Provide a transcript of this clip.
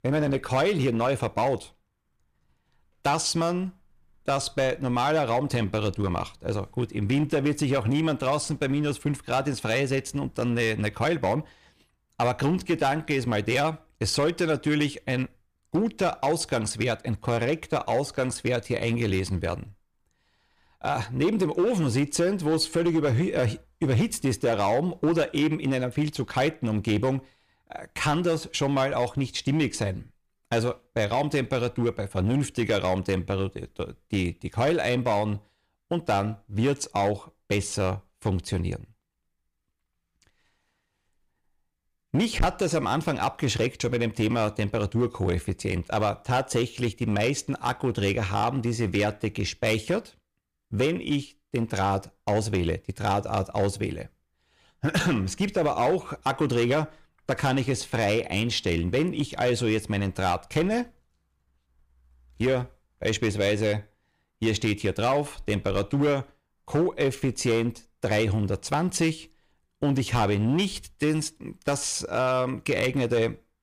wenn man eine Keul hier neu verbaut, dass man das bei normaler Raumtemperatur macht. Also gut, im Winter wird sich auch niemand draußen bei minus 5 Grad ins Freie setzen und dann eine, eine Keul bauen. Aber Grundgedanke ist mal der: Es sollte natürlich ein guter Ausgangswert, ein korrekter Ausgangswert hier eingelesen werden. Uh, neben dem Ofen sitzend, wo es völlig überh- uh, überhitzt ist, der Raum oder eben in einer viel zu kalten Umgebung, uh, kann das schon mal auch nicht stimmig sein. Also bei Raumtemperatur, bei vernünftiger Raumtemperatur, die, die Keule einbauen und dann wird es auch besser funktionieren. Mich hat das am Anfang abgeschreckt, schon bei dem Thema Temperaturkoeffizient, aber tatsächlich die meisten Akkuträger haben diese Werte gespeichert wenn ich den Draht auswähle, die Drahtart auswähle. Es gibt aber auch Akkuträger, da kann ich es frei einstellen. Wenn ich also jetzt meinen Draht kenne, hier beispielsweise, hier steht hier drauf Temperatur, Koeffizient 320 und ich habe nicht das geeignete